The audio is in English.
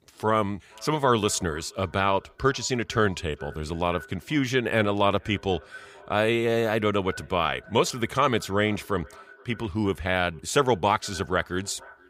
from some of our listeners about purchasing a turntable. There's a lot of confusion and a lot of people. I I don't know what to buy. Most of the comments range from people who have had several boxes of records